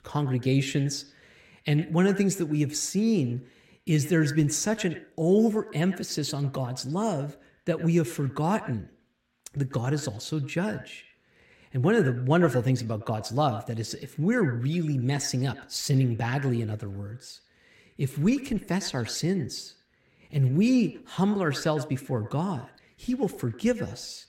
congregations. and one of the things that we have seen is there's been such an overemphasis on god's love that we have forgotten that god is also judge. and one of the wonderful things about god's love, that is if we're really messing up, sinning badly, in other words, if we confess our sins and we humble ourselves before God, He will forgive us.